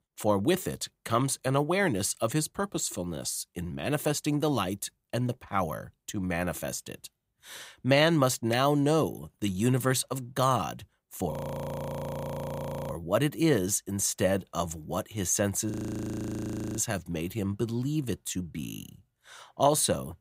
For with it comes an awareness of his purposefulness in manifesting the light and the power to manifest it. Man must now know the universe of God for what it is instead of what his senses have made him believe it to be. Also,